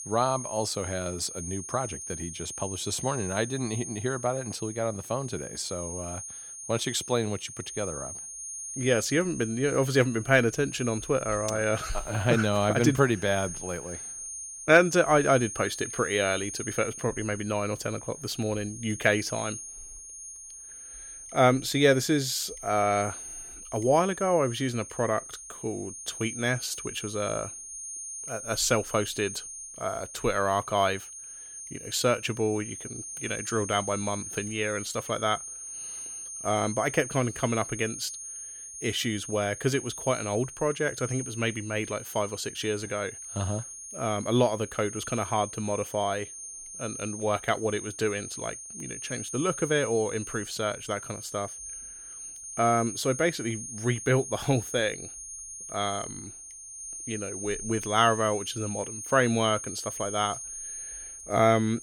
Rob also has a new project that he just published this morning. I didn't hear about it until we got on the phone today. So, uh, why don't you explain what you put together, Rob? Yeah, so you haven't been you obviously haven't been paying attention on Twitter. I uh, I know I've I been did, pretty bad lately, and uh, I I did post it pretty early. To be fair, it was probably maybe nine or ten o'clock this morning UK time. Um, so yeah, this is uh, a while ago. I was using a product called TweetNest, which was a a self-hosted uh, Twitter archive. You know, searchable. You can you know drill down by month and year and stuff like that. Um, but I kept kind of coming up against. Issues where because it was quite an old project, I think it was maybe made like five or six years ago. Uh-huh. Um, a lot of the code was kind of hard to modify and, and work out what it was doing to like you know change the look of it or improve search that kind of stuff. Um, so I basically rebuilt the whole thing, um, you know, with with Laravel, which is a modern framework and stuff like that. Um,